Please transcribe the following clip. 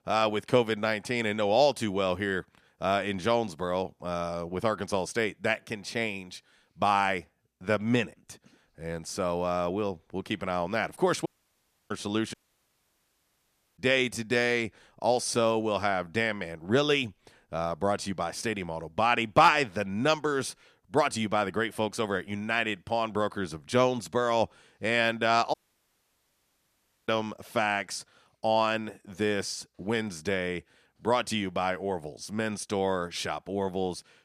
uh, with COVID 19 and know all too well here uh, in Jonesboro uh, with Arkansas State, that can change by the minute. And so uh, we'll we'll keep an eye on that. Of course, we'll Calmer Solutions day today. Also, we'll have Damn Man really uh, brought to you by Stadium Auto Body by the numbers. Brought to you by the great folks over at United Pawn Brokers of Jonesboro, and uh, also random facts on this Wednesday. Brought to you by Orville's Men's Store. Shop Orville's.